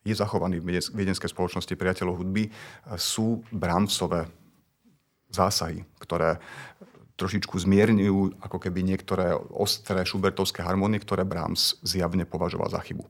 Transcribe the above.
je zachovaný v viedenskej spoločnosti priateľov hudby, sú bramcové zásahy, ktoré trošičku zmierňujú ako keby niektoré ostré šubertovské harmonie, ktoré Brahms zjavne považoval za chybu.